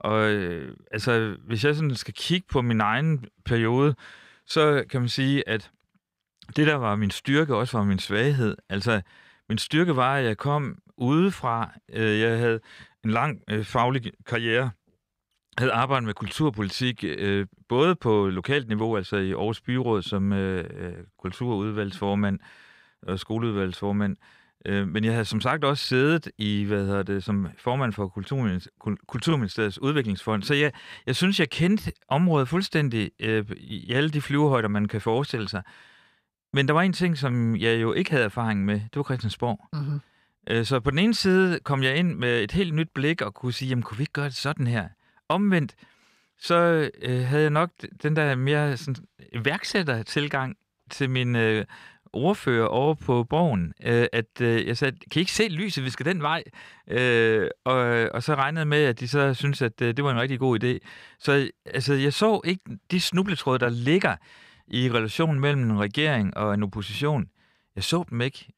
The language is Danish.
og øh, altså, hvis jeg sådan skal kigge på min egen periode, så kan man sige, at det der var min styrke, også var min svaghed. Altså, min styrke var, at jeg kom udefra. Øh, jeg havde en lang øh, faglig karriere, havde arbejdet med kulturpolitik, både på lokalt niveau, altså i Aarhus Byråd som kulturudvalgsformand og, og skoleudvalgsformand. Men jeg havde som sagt også siddet i, hvad hedder det, som formand for Kulturministeriets udviklingsfond. Så jeg, jeg synes, jeg kendte området fuldstændig i alle de flyvehøjder, man kan forestille sig. Men der var en ting, som jeg jo ikke havde erfaring med, det var Christiansborg. Mm-hmm. Så på den ene side kom jeg ind med et helt nyt blik og kunne sige, jamen kunne vi ikke gøre det sådan her? omvendt så øh, havde jeg nok den der mere sådan tilgang til min øh, ordfører over på bogen, øh, at øh, jeg sagde kan I ikke se lyset vi skal den vej øh, og, og så regnede med at de så syntes, at øh, det var en rigtig god idé så altså, jeg så ikke de snubletråde der ligger i relationen mellem en regering og en opposition jeg så dem ikke